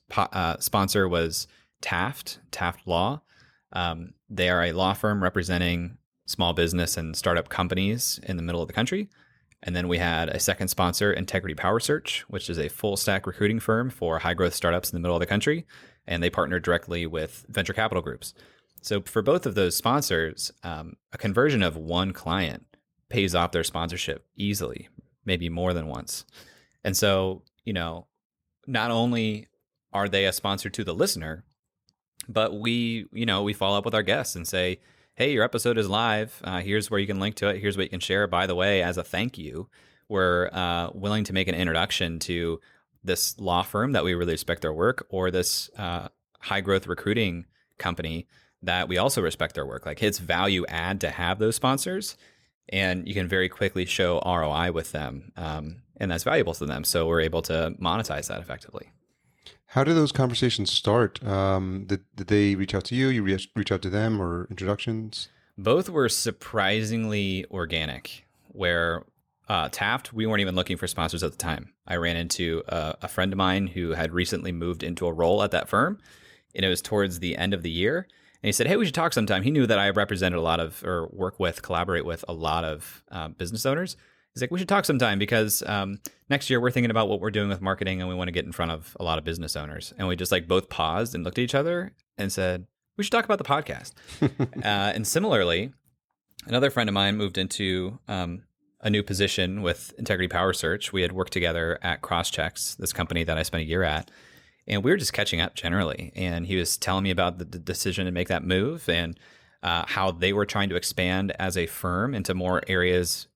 po- uh, sponsor was taft taft law um, they are a law firm representing Small business and startup companies in the middle of the country, and then we had a second sponsor, Integrity Power Search, which is a full stack recruiting firm for high growth startups in the middle of the country, and they partner directly with venture capital groups. So for both of those sponsors, um, a conversion of one client pays off their sponsorship easily, maybe more than once. And so you know, not only are they a sponsor to the listener, but we you know we follow up with our guests and say. Hey, your episode is live. Uh, here's where you can link to it. Here's what you can share. By the way, as a thank you, we're uh, willing to make an introduction to this law firm that we really respect their work or this uh, high growth recruiting company that we also respect their work. Like, it's value add to have those sponsors, and you can very quickly show ROI with them, um, and that's valuable to them. So, we're able to monetize that effectively. How did those conversations start? Um, did, did they reach out to you? You re- reach out to them, or introductions? Both were surprisingly organic. Where uh, Taft, we weren't even looking for sponsors at the time. I ran into a, a friend of mine who had recently moved into a role at that firm, and it was towards the end of the year. And he said, "Hey, we should talk sometime." He knew that I represented a lot of, or work with, collaborate with a lot of uh, business owners. He's like, we should talk sometime because um, next year we're thinking about what we're doing with marketing and we want to get in front of a lot of business owners. And we just like both paused and looked at each other and said, we should talk about the podcast. uh, and similarly, another friend of mine moved into um, a new position with Integrity Power Search. We had worked together at Crosschecks, this company that I spent a year at. And we were just catching up generally. And he was telling me about the d- decision to make that move. And uh, how they were trying to expand as a firm into more areas